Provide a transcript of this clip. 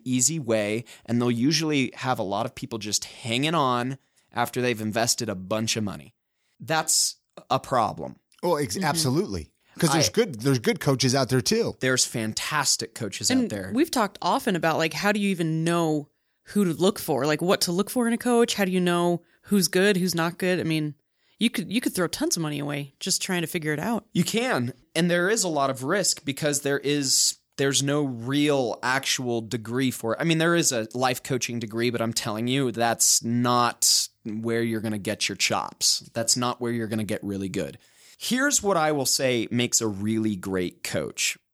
easy way, and they'll usually have a lot of people just hanging on after they've invested a bunch of money. That's a problem, oh, well, ex- mm-hmm. absolutely because there's I, good there's good coaches out there too. There's fantastic coaches and out there. We've talked often about like how do you even know who to look for, like what to look for in a coach? How do you know who's good, who's not good? I mean, you could, you could throw tons of money away just trying to figure it out you can and there is a lot of risk because there is there's no real actual degree for it i mean there is a life coaching degree but i'm telling you that's not where you're going to get your chops that's not where you're going to get really good here's what i will say makes a really great coach